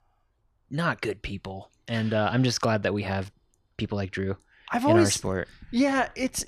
not good people and uh, i'm just glad that we have people like drew i've in always our sport yeah it's